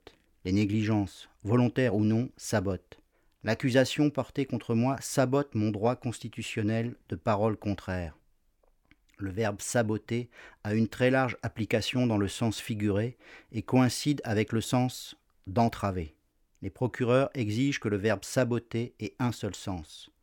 Les négligences, volontaires ou non, sabotent. L'accusation portée contre moi sabote mon droit constitutionnel de parole contraire. Le verbe saboter a une très large application dans le sens figuré et coïncide avec le sens d'entraver. Les procureurs exigent que le verbe saboter ait un seul sens.